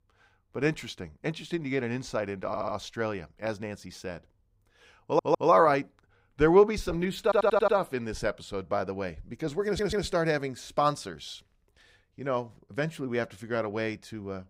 But interesting, interesting to get an insight into Australia, as Nancy said. Well, all right, there will be some new stuff in this episode, by the way, because we're going to start having sponsors. You know, eventually we have to figure out a way to uh,